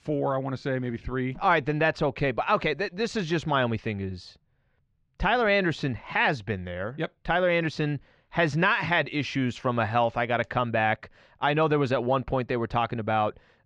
four i want to say maybe three all right then that's okay but okay th- this is just my only thing is tyler anderson has been there yep tyler anderson has not had issues from a health i gotta come back i know there was at one point they were talking about